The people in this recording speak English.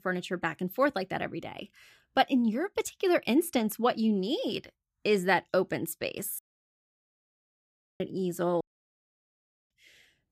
furniture back and forth like that every day but in your particular instance what you need is that open space an easel